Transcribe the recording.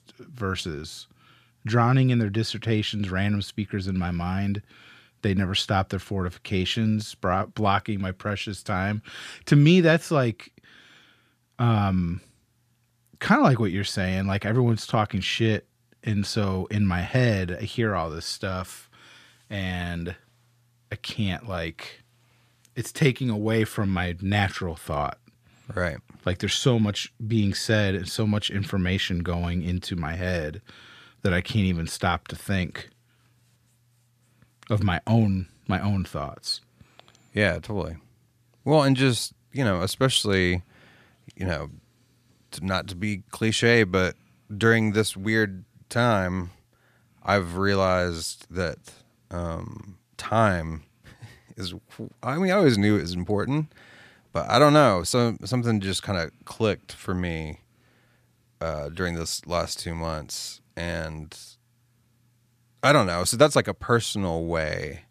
verses, drowning in their dissertations, random speakers in my mind. They never stopped their fortifications, bro- blocking my precious time. To me, that's like, um kind of like what you're saying like everyone's talking shit and so in my head I hear all this stuff and I can't like it's taking away from my natural thought right like there's so much being said and so much information going into my head that I can't even stop to think of my own my own thoughts yeah totally well and just you know especially you know not to be cliche, but during this weird time, I've realized that um, time is, I mean, I always knew it was important, but I don't know. So something just kind of clicked for me uh, during this last two months. And I don't know. So that's like a personal way